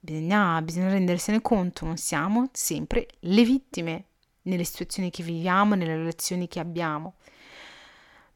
Bisogna, bisogna rendersene conto: non siamo sempre le vittime nelle situazioni che viviamo, nelle relazioni che abbiamo.